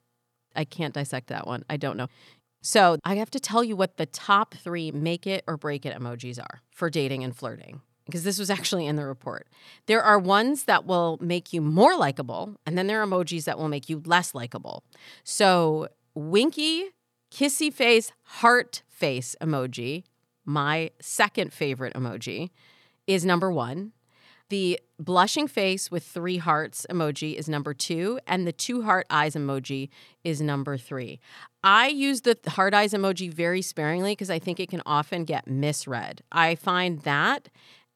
I can't dissect that one. I don't know. So, I have to tell you what the top three make it or break it emojis are for dating and flirting, because this was actually in the report. There are ones that will make you more likable, and then there are emojis that will make you less likable. So, winky, kissy face, heart face emoji, my second favorite emoji, is number one. The blushing face with three hearts emoji is number two, and the two heart eyes emoji is number three. I use the heart eyes emoji very sparingly because I think it can often get misread. I find that